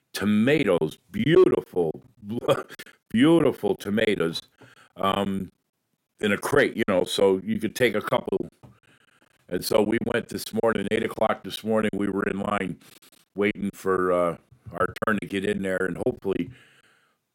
tomatoes, beautiful, beautiful tomatoes, um, in a crate. You know, so you could take a couple. And so we went this morning, eight o'clock this morning. We were in line, waiting for uh, our turn to get in there, and hopefully,